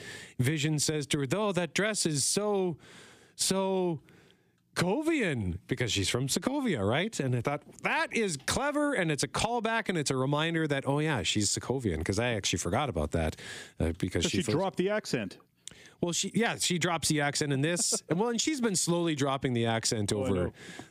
vision says to her though that dress is so so covian because she's from sokovia right and i thought that is clever and it's a callback and it's a reminder that oh yeah she's sokovian because i actually forgot about that uh, because she, she forced- dropped the accent well, she yeah, she drops the accent in this, well, and she's been slowly dropping the accent oh, over